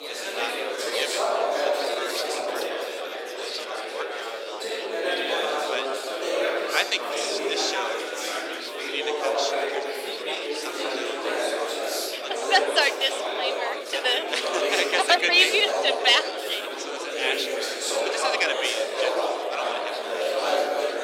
and then not give it at the first t- in the first place. That that just doesn't work that way. But I think this this show we need to kind of shift gears a little bit and do something a little different. And and let's that's our disclaimer to let, the I guess our I could previous to bashing. So there's an asterisk. But this isn't going to be a general. I don't want to hit below the belt